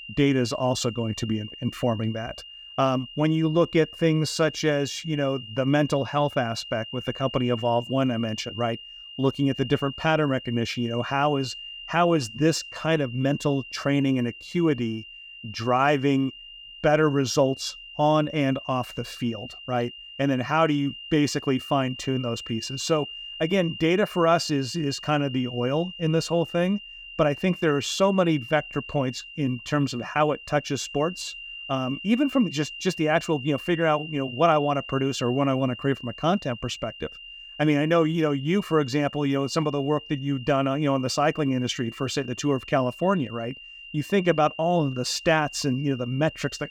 Data is also going to be informing that. Um, when you look at things such as, you know, the mental health aspect with the company Evolve One, I mentioned, right, looking at the different pattern recognition, you know, how is, how is this kind of mental training and acuity driving better results on and off the field, right? And then how do you basically fine tune those pieces? So, again, data for us is, is kind of the oil in this whole thing. But I think there are so many vector points in terms of how it touches sports even from just the actual you know figure out you know what I want to produce or what I want to create from a content perspective. I mean, I know you know you, for example, you know some of the work that you've done you know in the cycling industry for say, the tour of California, right? You think about all of the stats and you know the metrics that